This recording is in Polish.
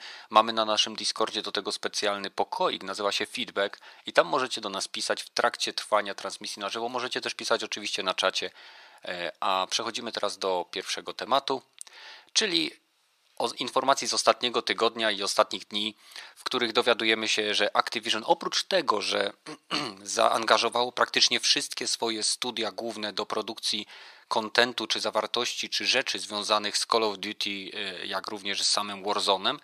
mamy na naszym Discordzie do tego specjalny pokoik, nazywa się Feedback i tam możecie do nas pisać w trakcie trwania transmisji na żywo. Możecie też pisać oczywiście na czacie. E, a przechodzimy teraz do pierwszego tematu, czyli... O informacji z ostatniego tygodnia i ostatnich dni, w których dowiadujemy się, że Activision, oprócz tego, że zaangażowało praktycznie wszystkie swoje studia główne do produkcji kontentu, czy zawartości, czy rzeczy związanych z Call of Duty, jak również z samym Warzone,